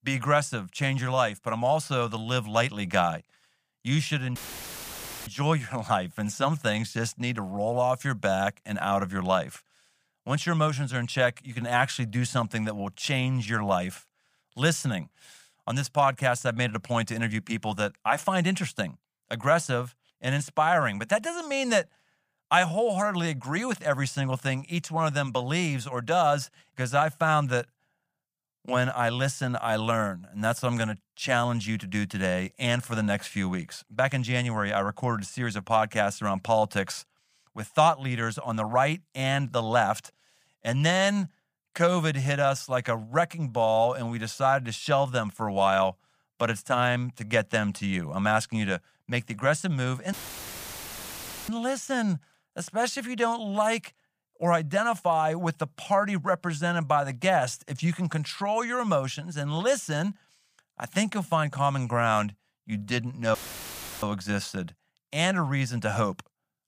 Be aggressive, change your life, but I'm also the live lightly guy. You should enjoy your life, and some things just need to roll off your back and out of your life. Once your emotions are in check, you can actually do something that will change your life listening. On this podcast, I've made it a point to interview people that I find interesting, aggressive, and inspiring. But that doesn't mean that I wholeheartedly agree with every single thing each one of them believes or does, because I found that when I listen, I learn. And that's what I'm going to challenge you to do today and for the next few weeks. Back in January, I recorded a series of podcasts around politics with thought leaders on the right and the left. And then COVID hit us like a wrecking ball and we decided to shelve them for a while, but it's time to get them to you. I'm asking you to make the aggressive move and listen, especially if you don't like or identify with the party represented by the guest. If you can control your emotions and listen, I think you'll find common ground you didn't know existed and a reason to hope,